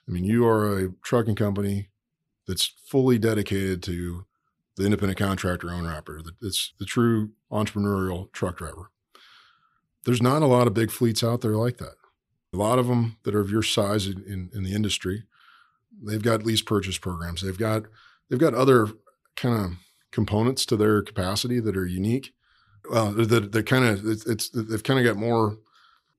i mean you are a trucking company that's fully dedicated to the independent contractor owner operator it's the true entrepreneurial truck driver there's not a lot of big fleets out there like that a lot of them that are of your size in, in, in the industry they've got lease purchase programs they've got they've got other kind of Components to their capacity that are unique, Well, they kind of it's they've kind of got more